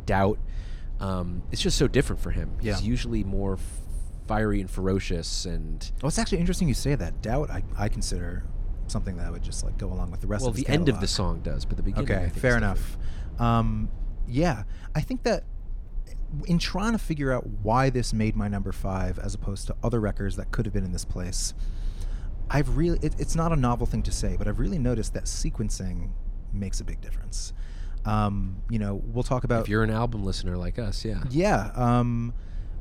"Doubt." Um, it's just so different for him. He's yeah. usually more f- fiery and ferocious. And oh, well, it's actually interesting you say that. Doubt I I consider something that I would just like go along with the rest. Well, of this the catalog. end of the song does, but the beginning. Okay, I think fair enough. Um, yeah, I think that in trying to figure out why this made my number five as opposed to other records that could have been in this place, I've really it, it's not a novel thing to say, but I've really noticed that sequencing makes a big difference. Um, you know, we'll talk about if you're an album listener like us. Yeah. Yeah. Um,